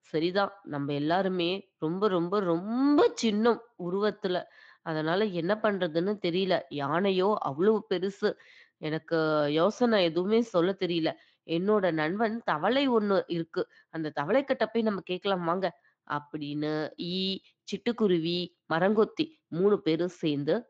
சரிதான் நம்ம எல்லாருமே ரொம்ப ரொம்ப ரொம்ப சின்னம் உருவத்துல அதனால என்ன பண்றதுன்னு தெரியல யானையோ அவ்வளவு பெருசு எனக்கு யோசனை எதுவுமே சொல்ல தெரியல என்னோட நண்பன் தவளை ஒண்ணு இருக்கு அந்த தவளை கட்ட போய் நம்ம கேட்கலாம் வாங்க அப்படின்னு சிட்டுக்குருவி மரங்கொத்தி மூணு பேரும் சேர்ந்து